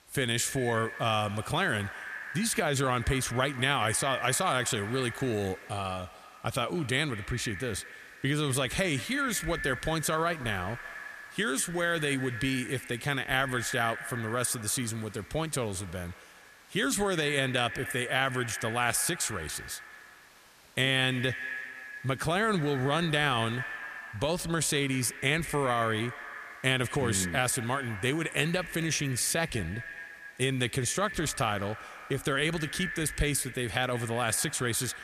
finish for uh, McLaren. These guys are on pace right now. I saw I saw actually a really cool. Uh, I thought, ooh, Dan would appreciate this because it was like, hey, here's what their points are right now. Here's where they would be if they kind of averaged out from the rest of the season what their point totals have been. Here's where they end up if they averaged the last six races. And McLaren will run down both Mercedes and Ferrari. And of course, mm. Aston Martin—they would end up finishing second in the constructors' title if they're able to keep this pace that they've had over the last six races.